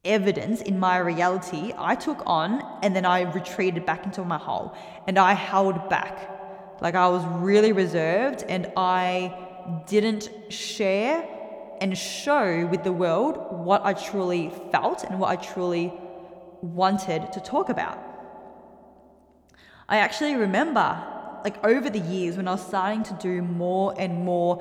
evidence in my reality, I took on and then I retreated back into my hole and I held back. Like, I was really reserved and I didn't share and show with the world what I truly felt and what I truly wanted to talk about. I actually remember, like, over the years when I was starting to do more and more